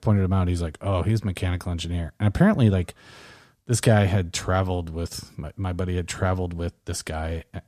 pointed him out. And he's like, oh, he's a mechanical engineer. And apparently, like this guy had traveled with my my buddy had traveled with this guy